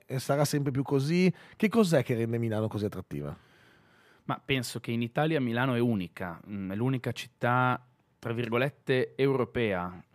e sarà sempre più così che cos'è che rende Milano così attrattiva? ma penso che in Italia Milano è unica è l'unica città tra virgolette europea,